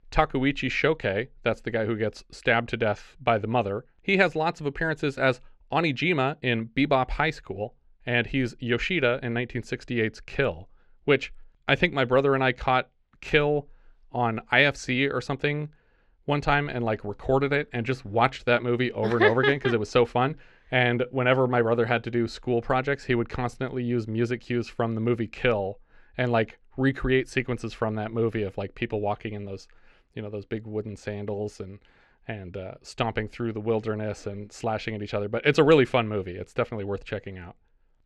Takuichi Shokei, that's the guy who gets stabbed to death by the mother. He has lots of appearances as onijima in bebop high school and he's yoshida in 1968's kill which i think my brother and i caught kill on ifc or something one time and like recorded it and just watched that movie over and over again because it was so fun and whenever my brother had to do school projects he would constantly use music cues from the movie kill and like recreate sequences from that movie of like people walking in those you know those big wooden sandals and and uh, stomping through the wilderness and slashing at each other, but it's a really fun movie. It's definitely worth checking out.